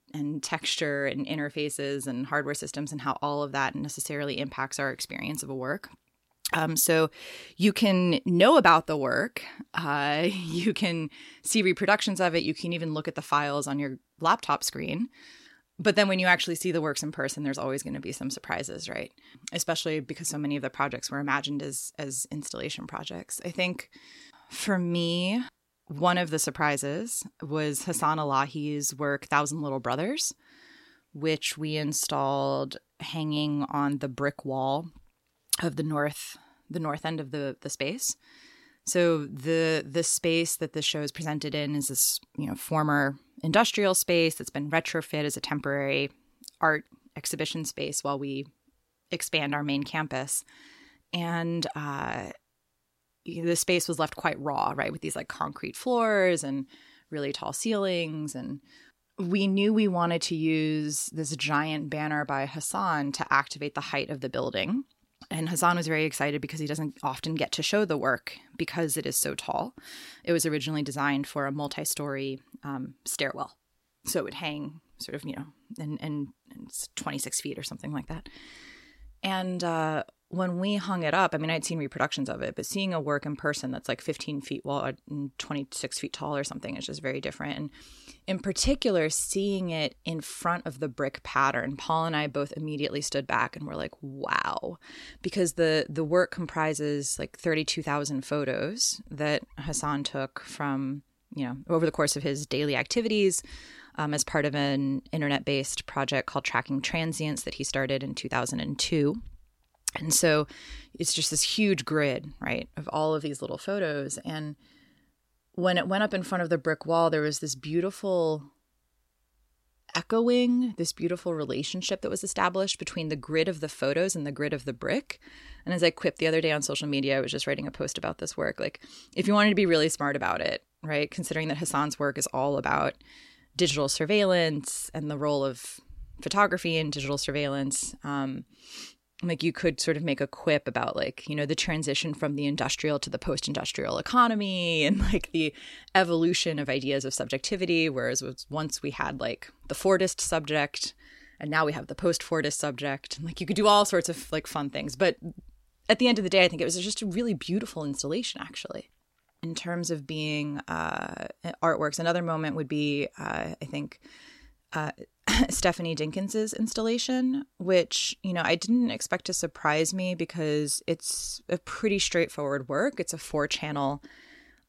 and texture and interfaces and hardware systems and how all of that necessarily impacts our experience of a work um, so you can know about the work uh, you can see reproductions of it you can even look at the files on your laptop screen but then when you actually see the works in person there's always going to be some surprises right especially because so many of the projects were imagined as as installation projects i think for me one of the surprises was hassan alahi's work thousand little brothers which we installed hanging on the brick wall of the north the north end of the the space so the the space that the show is presented in is this you know former industrial space that's been retrofit as a temporary art exhibition space while we expand our main campus and uh, the space was left quite raw right with these like concrete floors and really tall ceilings and we knew we wanted to use this giant banner by hassan to activate the height of the building and hassan was very excited because he doesn't often get to show the work because it is so tall it was originally designed for a multi-story um, stairwell so it would hang sort of you know and and 26 feet or something like that and uh when we hung it up, I mean, I'd seen reproductions of it, but seeing a work in person that's like 15 feet wide, and 26 feet tall, or something is just very different. And in particular, seeing it in front of the brick pattern, Paul and I both immediately stood back and were like, "Wow," because the the work comprises like 32,000 photos that Hassan took from you know over the course of his daily activities um, as part of an internet based project called Tracking Transients that he started in 2002 and so it's just this huge grid right of all of these little photos and when it went up in front of the brick wall there was this beautiful echoing this beautiful relationship that was established between the grid of the photos and the grid of the brick and as i quipped the other day on social media i was just writing a post about this work like if you wanted to be really smart about it right considering that hassan's work is all about digital surveillance and the role of photography and digital surveillance um, like you could sort of make a quip about like you know the transition from the industrial to the post-industrial economy and like the evolution of ideas of subjectivity. Whereas was once we had like the Fordist subject, and now we have the post-Fordist subject. Like you could do all sorts of like fun things, but at the end of the day, I think it was just a really beautiful installation, actually, in terms of being uh, artworks. Another moment would be uh, I think. Uh, Stephanie Dinkins's installation, which you know, I didn't expect to surprise me because it's a pretty straightforward work. It's a four-channel